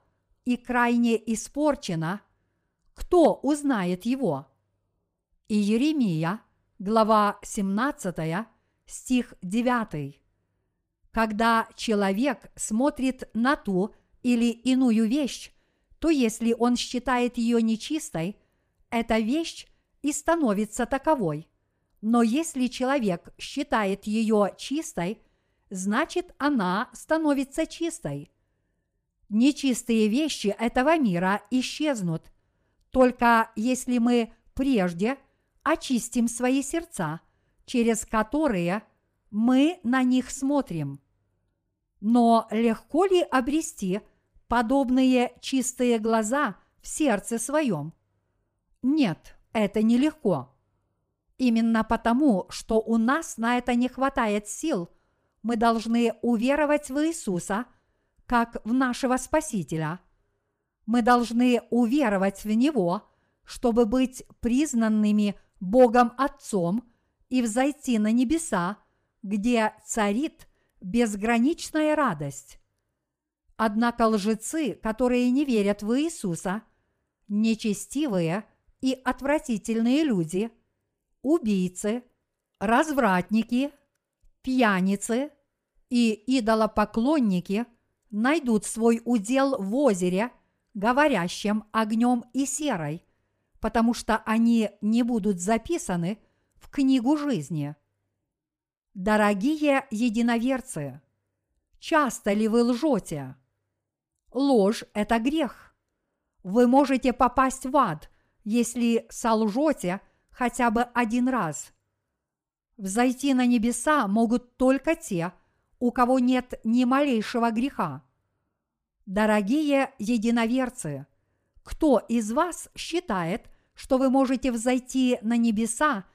и крайне испорчено. Кто узнает его? Иеремия, глава 17, стих 9. Когда человек смотрит на ту или иную вещь, то если он считает ее нечистой, эта вещь и становится таковой. Но если человек считает ее чистой, значит она становится чистой. Нечистые вещи этого мира исчезнут, только если мы прежде Очистим свои сердца, через которые мы на них смотрим. Но легко ли обрести подобные чистые глаза в сердце своем? Нет, это нелегко. Именно потому, что у нас на это не хватает сил, мы должны уверовать в Иисуса, как в нашего Спасителя. Мы должны уверовать в Него, чтобы быть признанными. Богом Отцом и взойти на небеса, где царит безграничная радость. Однако лжецы, которые не верят в Иисуса, нечестивые и отвратительные люди, убийцы, развратники, пьяницы и идолопоклонники найдут свой удел в озере, говорящем огнем и серой потому что они не будут записаны в книгу жизни. Дорогие единоверцы, часто ли вы лжете? Ложь ⁇ это грех. Вы можете попасть в ад, если солжете хотя бы один раз. Взойти на небеса могут только те, у кого нет ни малейшего греха. Дорогие единоверцы, кто из вас считает, что вы можете взойти на небеса